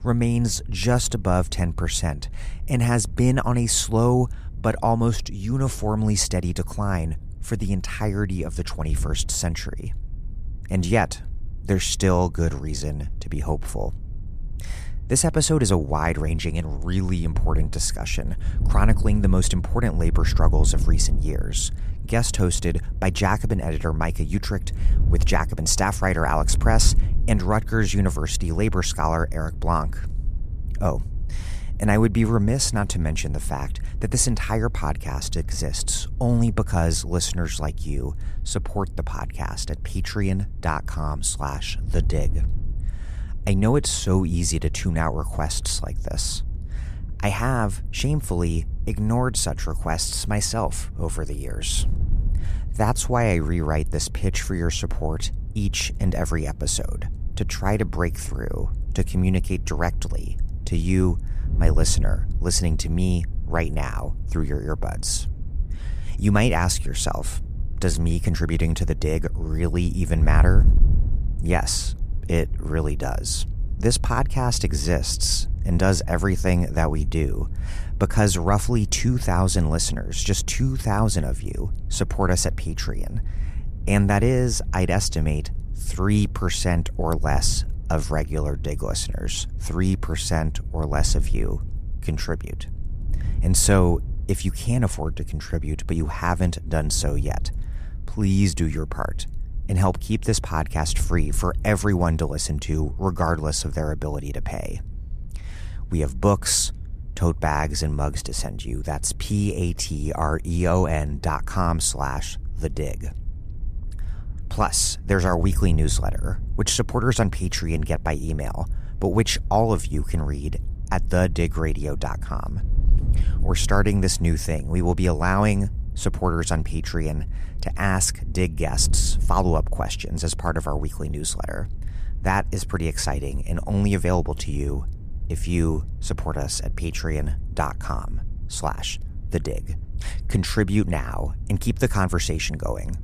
remains just above 10%, and has been on a slow but almost uniformly steady decline for the entirety of the 21st century. And yet, there's still good reason to be hopeful. This episode is a wide ranging and really important discussion, chronicling the most important labor struggles of recent years. Guest hosted by Jacobin editor Micah Utrecht, with Jacobin staff writer Alex Press, and Rutgers University labor scholar Eric Blanc. Oh and i would be remiss not to mention the fact that this entire podcast exists only because listeners like you support the podcast at patreon.com slash the dig i know it's so easy to tune out requests like this i have shamefully ignored such requests myself over the years that's why i rewrite this pitch for your support each and every episode to try to break through to communicate directly to you my listener listening to me right now through your earbuds. You might ask yourself, does me contributing to the dig really even matter? Yes, it really does. This podcast exists and does everything that we do because roughly 2,000 listeners, just 2,000 of you, support us at Patreon. And that is, I'd estimate, 3% or less. Of regular dig listeners, 3% or less of you contribute. And so if you can afford to contribute, but you haven't done so yet, please do your part and help keep this podcast free for everyone to listen to, regardless of their ability to pay. We have books, tote bags, and mugs to send you. That's P A T R E O N dot com slash the dig. Plus, there's our weekly newsletter. Which supporters on Patreon get by email, but which all of you can read at thedigradio.com. We're starting this new thing. We will be allowing supporters on Patreon to ask Dig guests follow-up questions as part of our weekly newsletter. That is pretty exciting, and only available to you if you support us at Patreon.com/slash/TheDig. Contribute now and keep the conversation going